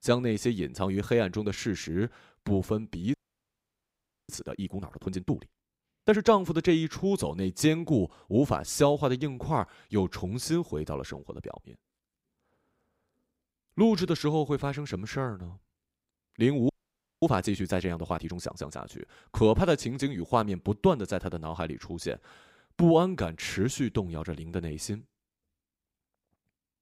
将那些隐藏于黑暗中的事实不分彼此的一股脑的吞进肚里。但是丈夫的这一出走，那坚固无法消化的硬块又重新回到了生活的表面。录制的时候会发生什么事儿呢？林无法继续在这样的话题中想象下去，可怕的情景与画面不断的在她的脑海里出现。不安感持续动摇着林的内心